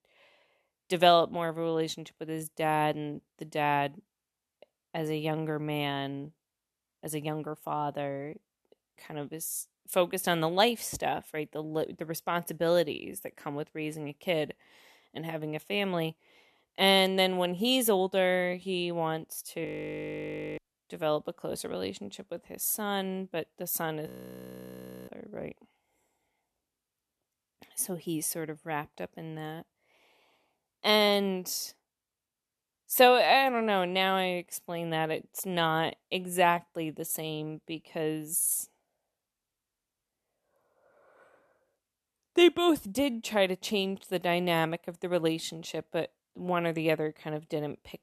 develop more of a relationship with his dad, and the dad, as a younger man, as a younger father, kind of is focused on the life stuff, right? the the responsibilities that come with raising a kid, and having a family, and then when he's older, he wants to. Develop a closer relationship with his son, but the son is father, right? So he's sort of wrapped up in that. And so I don't know, now I explain that it's not exactly the same because they both did try to change the dynamic of the relationship, but one or the other kind of didn't